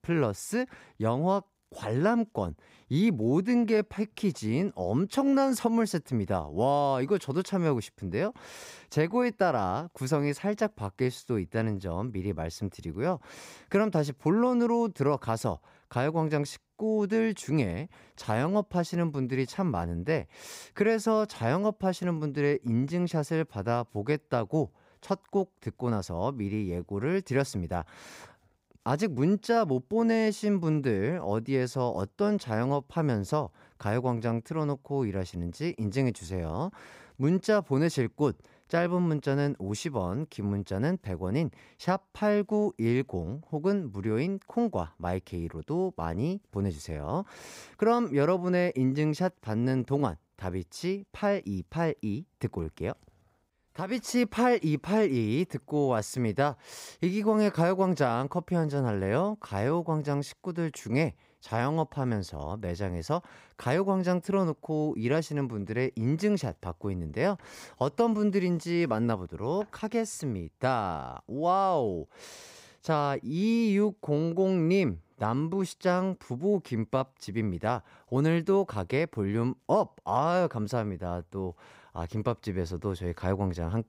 플러스 영화 관람권, 이 모든 게 패키지인 엄청난 선물 세트입니다. 와, 이거 저도 참여하고 싶은데요. 재고에 따라 구성이 살짝 바뀔 수도 있다는 점 미리 말씀드리고요. 그럼 다시 본론으로 들어가서 가요광장 식구들 중에 자영업 하시는 분들이 참 많은데, 그래서 자영업 하시는 분들의 인증샷을 받아보겠다고 첫곡 듣고 나서 미리 예고를 드렸습니다. 아직 문자 못 보내신 분들, 어디에서 어떤 자영업 하면서 가요광장 틀어놓고 일하시는지 인증해주세요. 문자 보내실 곳, 짧은 문자는 50원, 긴 문자는 100원인 샵8910 혹은 무료인 콩과 마이케이로도 많이 보내주세요. 그럼 여러분의 인증샷 받는 동안 다비치 8282 듣고 올게요. 다비치 8282 듣고 왔습니다. 이기광의 가요광장 커피 한잔할래요? 가요광장 식구들 중에 자영업하면서 매장에서 가요광장 틀어놓고 일하시는 분들의 인증샷 받고 있는데요. 어떤 분들인지 만나보도록 하겠습니다. 와우. 자, 2600님 남부시장 부부김밥집입니다. 오늘도 가게 볼륨 업. 아유, 감사합니다. 또. 아, 김밥집에서도 저희 가요광장